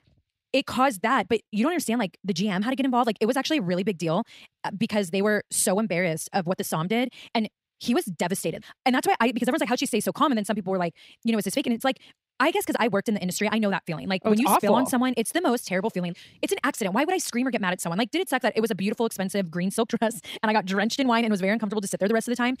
it caused that. But you don't understand, like the GM had to get involved. Like it was actually a really big deal because they were so embarrassed of what the psalm did, and he was devastated. And that's why I, because everyone's like, how'd she stay so calm? And then some people were like, you know, is this fake? And it's like, I guess because I worked in the industry, I know that feeling. Like oh, when you awful. spill on someone, it's the most terrible feeling. It's an accident. Why would I scream or get mad at someone? Like, did it suck that it was a beautiful, expensive green silk dress and I got drenched in wine and was very uncomfortable to sit there the rest of the time?